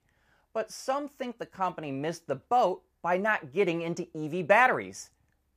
But some think the company missed the boat by not getting into EV batteries.